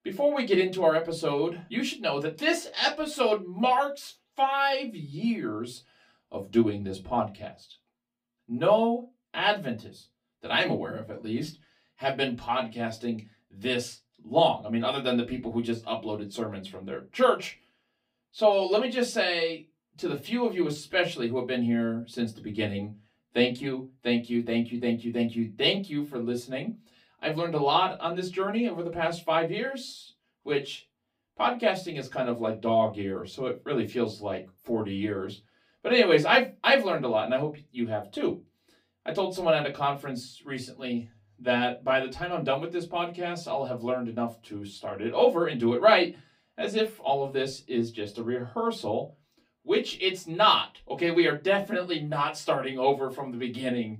Before we get into our episode, you should know that this episode marks five years of doing this podcast. No Adventists that I'm aware of at least, have been podcasting this long. I mean, other than the people who just uploaded sermons from their church. So let me just say to the few of you especially who have been here since the beginning, thank you, thank you, thank you, thank you, thank you, thank you for listening. I've learned a lot on this journey over the past five years, which podcasting is kind of like dog ear, so it really feels like 40 years. But anyways, I've, I've learned a lot, and I hope you have too. I told someone at a conference recently that by the time I'm done with this podcast, I'll have learned enough to start it over and do it right, as if all of this is just a rehearsal, which it's not. Okay, we are definitely not starting over from the beginning,